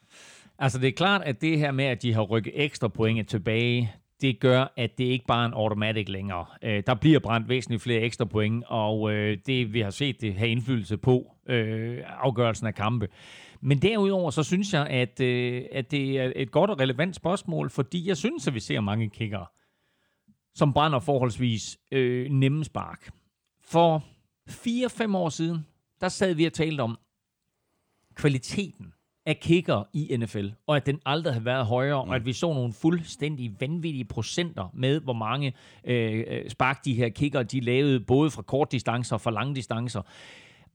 Altså, det er klart, at det her med, at de har rykket ekstra point tilbage... Det gør, at det ikke bare er en automatik længere. Æ, der bliver brændt væsentligt flere ekstra point, og øh, det vi har set, det har indflydelse på øh, afgørelsen af kampe. Men derudover så synes jeg, at, øh, at det er et godt og relevant spørgsmål, fordi jeg synes, at vi ser mange kigger, som brænder forholdsvis øh, nemme spark. For 4-5 år siden, der sad vi og talte om kvaliteten af kigger i NFL, og at den aldrig havde været højere, og at vi så nogle fuldstændig vanvittige procenter med, hvor mange øh, spark de her kigger, de lavede, både fra kort distancer og fra lange distancer.